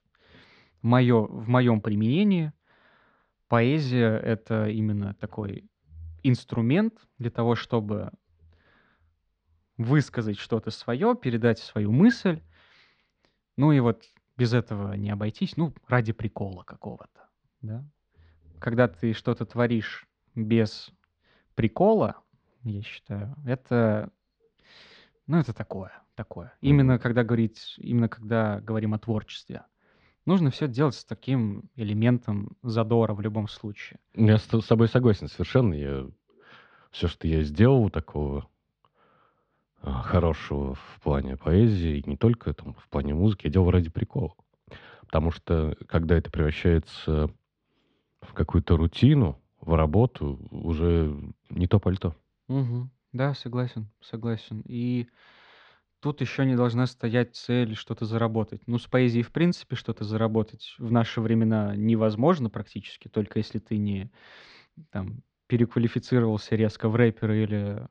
мое, в моем применении поэзия это именно такой инструмент для того, чтобы высказать что-то свое, передать свою мысль. Ну и вот без этого не обойтись. Ну ради прикола какого-то, да. Когда ты что-то творишь без прикола, я считаю, это, ну это такое, такое. Именно mm-hmm. когда говорить, именно когда говорим о творчестве, нужно все делать с таким элементом задора в любом случае. Я с тобой согласен совершенно. Я... Все, что я сделал такого хорошего в плане поэзии, и не только там, в плане музыки, я делал ради прикола. Потому что, когда это превращается в какую-то рутину, в работу, уже не то пальто. Угу. Да, согласен, согласен. И тут еще не должна стоять цель что-то заработать. Ну, с поэзией, в принципе, что-то заработать в наши времена невозможно практически, только если ты не там, переквалифицировался резко в рэпера или... В